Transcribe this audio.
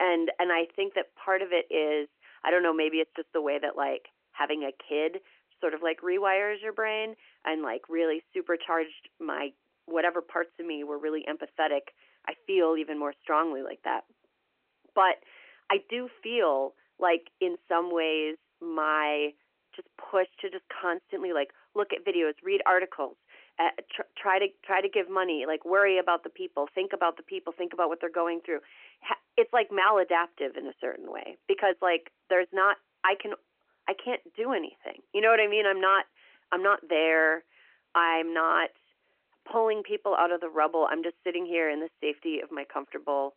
and and i think that part of it is i don't know maybe it's just the way that like having a kid sort of like rewires your brain and like really supercharged my whatever parts of me were really empathetic i feel even more strongly like that but i do feel like in some ways my just push to just constantly like look at videos read articles uh, tr- try to try to give money like worry about the people think about the people think about what they're going through it's like maladaptive in a certain way because like there's not I can I can't do anything. You know what I mean? I'm not I'm not there. I'm not pulling people out of the rubble. I'm just sitting here in the safety of my comfortable